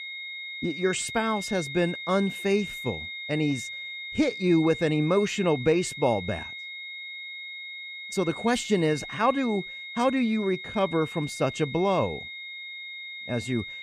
your spouse has been unfaithful and he's hit you with an emotional baseball bat so the question is how do how do you recover from such a blow as you